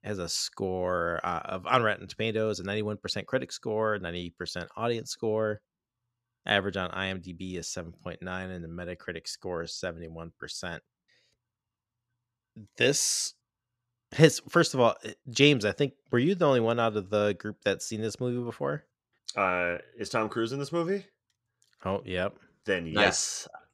has a score uh, of unwritten tomatoes a 91% critic score 90% audience score average on imdb is 7.9 and the metacritic score is 71% this is first of all james i think were you the only one out of the group that's seen this movie before uh, is tom cruise in this movie oh yep then yes yeah. nice.